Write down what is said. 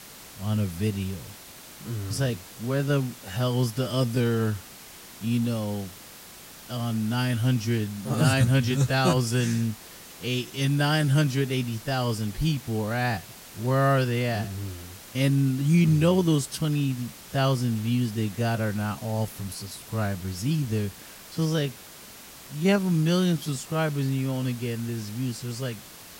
on a video. Mm-hmm. It's like where the hell's the other, you know, on uh, nine hundred nine hundred thousand eight and nine hundred eighty thousand people are at. Where are they at? Mm-hmm. And you mm-hmm. know, those twenty thousand views they got are not all from subscribers either. So it's like you have a million subscribers and you only get this view. So it's like